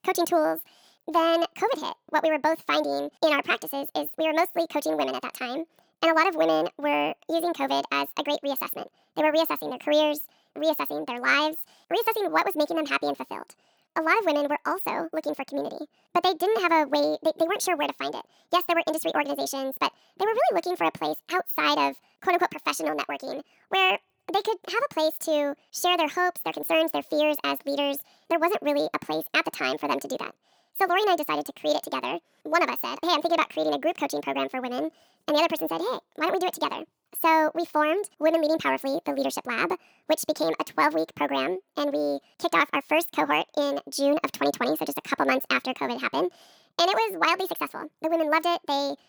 coaching tools. Then, COVID hit. What we were both finding in our practices is we were mostly coaching women at that time. And a lot of women were using COVID as a great reassessment. They were reassessing their careers, reassessing their lives. Reassessing what was making them happy and fulfilled. A lot of women were also looking for community, but they didn't have a way, they, they weren't sure where to find it. Yes, there were industry organizations, but they were really looking for a place outside of quote unquote professional networking where they could have a place to share their hopes, their concerns, their fears as leaders. There wasn't really a place at the time for them to do that. So Lori and I decided to create it together. One of us said, Hey, I'm thinking about creating a group coaching program for women. And the other person said, Hey, why don't we do it together? So we formed Women Leading Powerfully, the Leadership Lab, which became a 12-week program. And we kicked off our first cohort in June of 2020. So just a couple months after COVID happened. And it was wildly successful. The women loved it. They